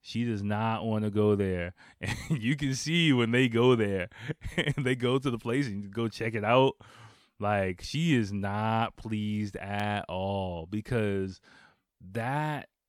She does not want to go there. And you can see when they go there, and they go to the place and you go check it out. Like she is not pleased at all because that